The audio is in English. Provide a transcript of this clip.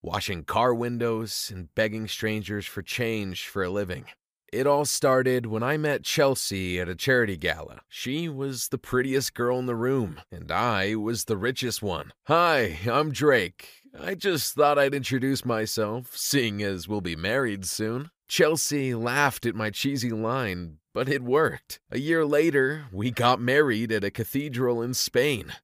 washing car windows and begging strangers for change for a living. It all started when I met Chelsea at a charity gala. She was the prettiest girl in the room, and I was the richest one. Hi, I'm Drake. I just thought I'd introduce myself, seeing as we'll be married soon. Chelsea laughed at my cheesy line, but it worked. A year later, we got married at a cathedral in Spain.